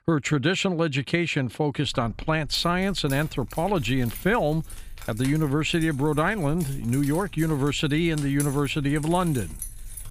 her traditional education focused on plant science and anthropology and film at the university of rhode island new york university and the university of london